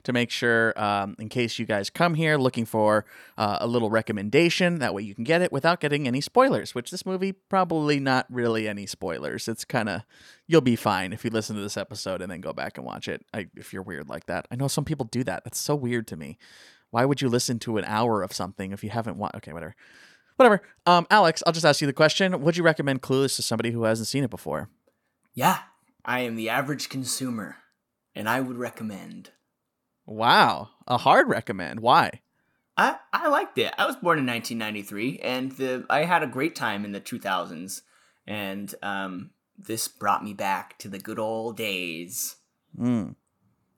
to make sure, um, in case you guys come here looking for uh, a little recommendation, that way you can get it without getting any spoilers, which this movie probably not really any spoilers. It's kind of, you'll be fine if you listen to this episode and then go back and watch it I, if you're weird like that. I know some people do that. That's so weird to me. Why would you listen to an hour of something if you haven't watched? Okay, whatever. Whatever. um Alex I'll just ask you the question would you recommend clueless to somebody who hasn't seen it before yeah I am the average consumer and I would recommend Wow a hard recommend why I I liked it I was born in 1993 and the I had a great time in the 2000s and um this brought me back to the good old days hmm